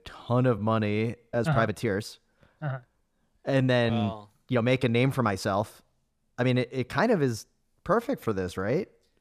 ton of money as uh-huh. privateers, uh-huh. and then well, you know make a name for myself. I mean, it, it kind of is perfect for this, right?